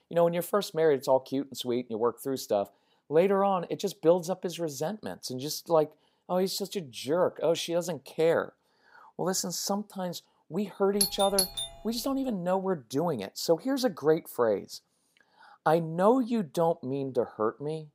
you know, when you're first married, it's all cute and sweet and you work through stuff. Later on, it just builds up his resentments and just like, oh, he's such a jerk. Oh, she doesn't care. Well, listen, sometimes we hurt each other. We just don't even know we're doing it. So here's a great phrase. I know you don't mean to hurt me,